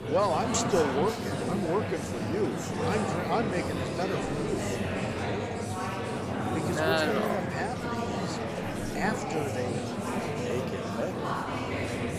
"Well, I'm still working. I'm working for you. I'm I'm making this better for you." No, because not what's going to end up happening is after they make it better for you